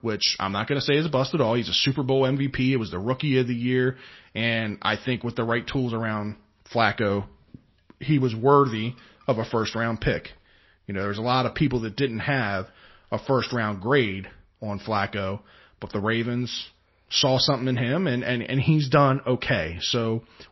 which I'm not going to say is a bust at all. He's a Super Bowl MVP, it was the rookie of the year. And I think with the right tools around, Flacco he was worthy of a first round pick. you know there's a lot of people that didn't have a first round grade on Flacco, but the Ravens saw something in him and and, and he's done okay. so